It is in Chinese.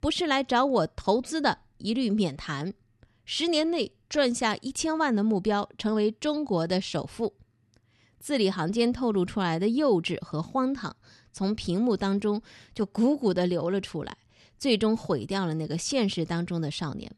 不是来找我投资的，一律免谈。十年内赚下一千万的目标，成为中国的首富。”字里行间透露出来的幼稚和荒唐，从屏幕当中就鼓鼓地流了出来，最终毁掉了那个现实当中的少年